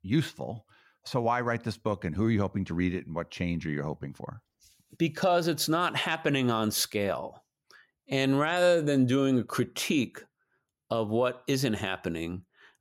useful. So, why write this book and who are you hoping to read it and what change are you hoping for? Because it's not happening on scale. And rather than doing a critique of what isn't happening,